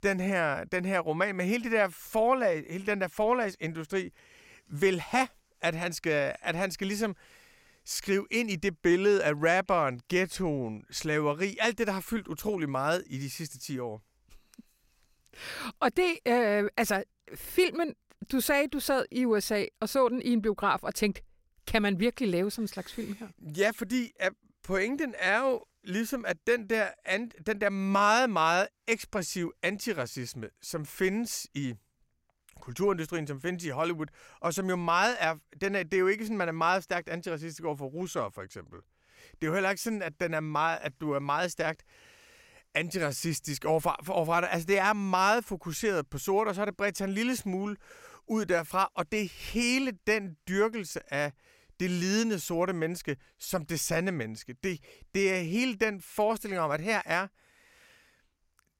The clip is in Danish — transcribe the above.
den her, den her roman, men hele, det der forlag, hele, den der forlagsindustri vil have, at han skal, at han skal ligesom skrive ind i det billede af rapperen, ghettoen, slaveri, alt det, der har fyldt utrolig meget i de sidste 10 år. Og det, øh, altså, filmen, du sagde, du sad i USA og så den i en biograf og tænkte, kan man virkelig lave sådan en slags film her? Ja, fordi at pointen er jo, Ligesom at den der, den der meget, meget ekspressiv antirasisme, som findes i kulturindustrien, som findes i Hollywood, og som jo meget er. Den er det er jo ikke sådan, at man er meget stærkt antiracistisk over for russer for eksempel. Det er jo heller ikke sådan, at den er meget, at du er meget stærkt antiracistisk over for dig. Altså det er meget fokuseret på sort, og så er det bredt til en lille smule ud derfra. Og det er hele den dyrkelse af det lidende sorte menneske som det sande menneske. Det, det, er hele den forestilling om, at her er